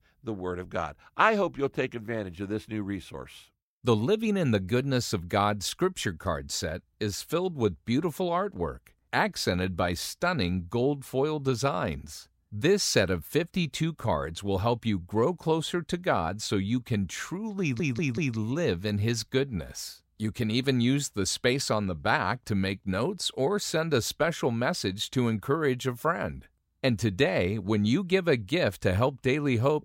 the word of god i hope you'll take advantage of this new resource the Living in the Goodness of God scripture card set is filled with beautiful artwork, accented by stunning gold foil designs. This set of 52 cards will help you grow closer to God so you can truly live in His goodness. You can even use the space on the back to make notes or send a special message to encourage a friend. And today, when you give a gift to help Daily